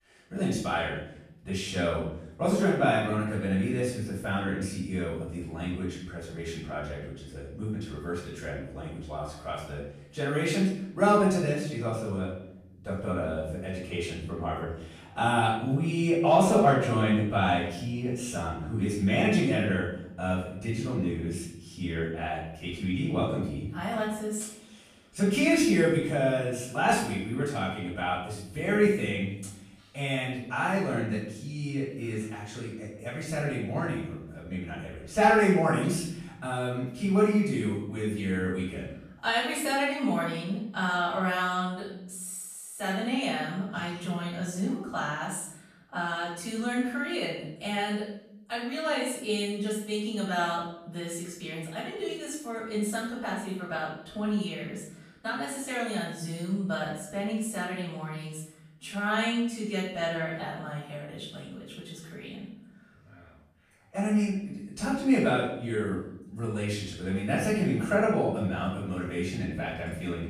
really inspired this show. We're also joined by Veronica Benavides, who's the founder and CEO of the Language Preservation Project, which is a movement to reverse the trend of language loss across the generations. Relevant to this, she's also a Doctor of Education from Harvard. Uh, we also are joined by Key Sung, who is Managing Editor of Digital News here at KQED. Welcome, Key. Hi, Alexis. So, Key is here because last week we were talking about this very thing, and I learned that Key is actually every Saturday morning, or maybe not every Saturday mornings. Um, Key, what do you do with your weekend? Every Saturday morning uh, around 7 a.m., I join a Zoom class uh, to learn Korean. And I realize in just thinking about this experience, I've been doing this for, in some capacity, for about 20 years, not necessarily on Zoom, but spending Saturday mornings trying to get better at my heritage language, which is Korean. Wow. And I mean, talk to me about your relationship with, it. i mean that's like an incredible amount of motivation in fact i'm feeling